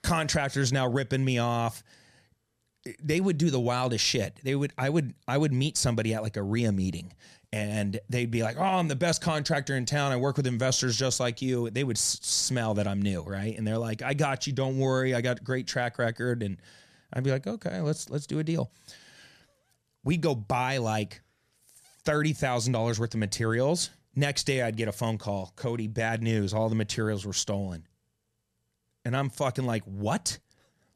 contractors now ripping me off they would do the wildest shit they would i would i would meet somebody at like a ria meeting and they'd be like oh i'm the best contractor in town i work with investors just like you they would s- smell that i'm new right and they're like i got you don't worry i got a great track record and I'd be like, okay, let's let's do a deal. We would go buy like thirty thousand dollars worth of materials. Next day, I'd get a phone call. Cody, bad news: all the materials were stolen. And I'm fucking like, what?